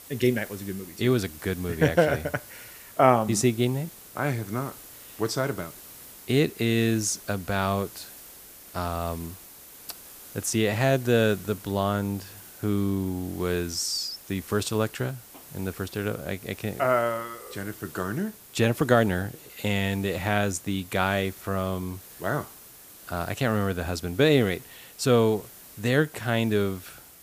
And Game Night was a good movie too. It was a good movie actually. Um, you see name? i have not what's that about it is about um let's see it had the the blonde who was the first electra in the first era i, I can't uh, jennifer garner jennifer garner and it has the guy from wow uh, i can't remember the husband but anyway so they're kind of